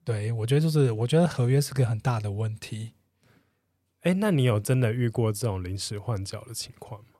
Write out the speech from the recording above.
对我觉得就是我觉得合约是个很大的问题。诶、欸，那你有真的遇过这种临时换角的情况吗